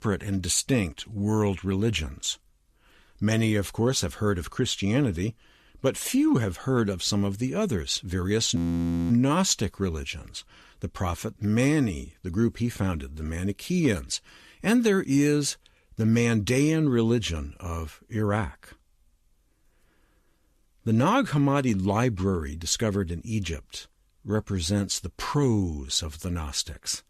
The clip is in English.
and distinct world religions many of course have heard of christianity. But few have heard of some of the others, various Gnostic religions. The prophet Mani, the group he founded, the Manichaeans. And there is the Mandaean religion of Iraq. The Nag Hammadi library discovered in Egypt represents the prose of the Gnostics.